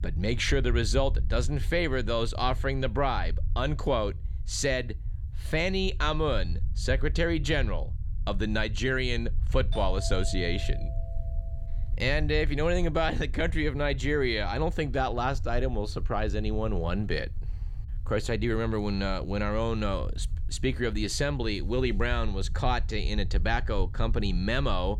but make sure the result doesn't favor those offering the bribe unquote said Fanny amun secretary general of the nigerian football association and if you know anything about the country of nigeria i don't think that last item will surprise anyone one bit of course i do remember when, uh, when our own uh, Speaker of the Assembly, Willie Brown, was caught to, in a tobacco company memo